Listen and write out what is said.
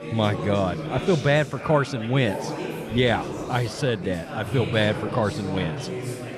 My God, I feel bad for Carson Wentz. Yeah, I said that. I feel bad for Carson Wentz.